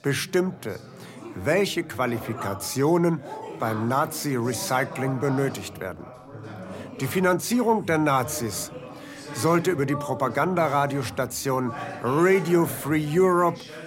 bestimmte, welche Qualifikationen beim Nazi-Recycling benötigt werden. Die Finanzierung der Nazis sollte über die Propagandaradiostation Radio Free Europe